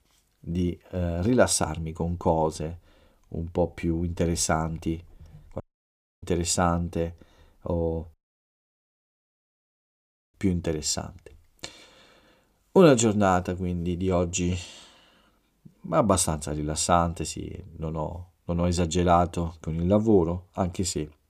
di eh, rilassarmi con cose un po' più interessanti, qualche interessante o più interessante. Una giornata quindi di oggi abbastanza rilassante, sì, non ho, non ho esagerato con il lavoro, anche se